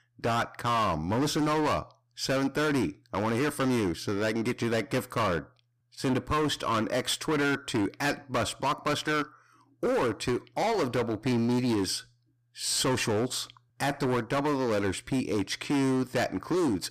Melissa Nola, 730. I want to hear from you so that I can get you that gift card. Send a post on X Twitter to Blockbuster or to all of Double P Media's socials at the word double the letters P-H-Q. That includes